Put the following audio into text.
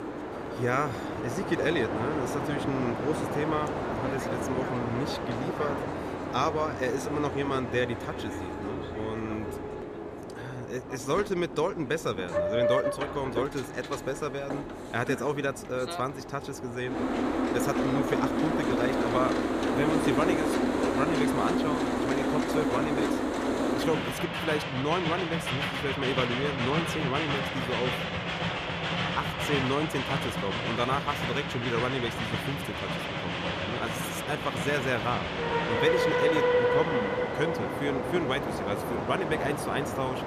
Ja, Ezekiel Elliott ne, ist natürlich ein großes Thema, hat es die letzten Wochen nicht geliefert, aber er ist immer noch jemand, der die Touches sieht ne. und es sollte mit Dalton besser werden, also wenn Dalton zurückkommt, sollte es etwas besser werden, er hat jetzt auch wieder 20 Touches gesehen, es hat nur für 8 Punkte gereicht, aber wenn wir uns die Running Backs mal anschauen, ich meine die Top 12 Running Backs, ich glaube es gibt vielleicht 9 Running Backs, das müsste ich vielleicht mal evaluieren, 9, 10 Running Backs, die so auf 18, 19 Touches kommen und danach hast du direkt schon wieder Running Backs, die so 15 Touches bekommen oder so. Ne? Also es ist einfach sehr, sehr rar. Und wenn ich einen Elliott bekommen könnte für, ein, für einen Wide Receiver, also für Running Back 1 zu 1 Tausch,